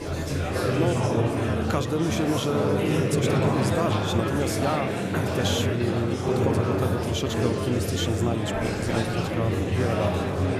No, każdemu się może coś takiego zdarzyć. Natomiast ja też podchodzę do tego troszeczkę optymistycznie, znając Piotrka wiele lat,